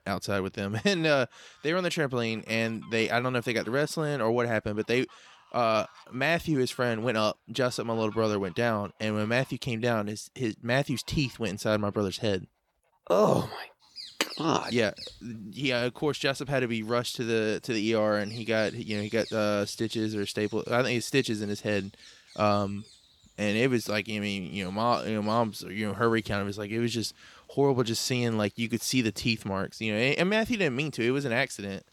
outside with them. And uh, they were on the trampoline, and they—I don't know if they got the wrestling or what happened, but they, uh, Matthew, his friend, went up. Just like my little brother went down, and when Matthew came down, his his Matthew's teeth went inside my brother's head. Oh my. God yeah yeah of course Jessup had to be rushed to the to the er and he got you know he got the uh, stitches or staple i think stitches in his head um and it was like i mean you know my you know, mom's you know her recount it was like it was just horrible just seeing like you could see the teeth marks you know and matthew didn't mean to it was an accident